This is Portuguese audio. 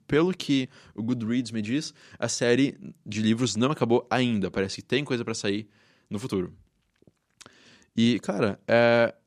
pelo que o Goodreads me diz, a série de livros não acabou ainda Parece que tem coisa para sair no futuro e, cara, é,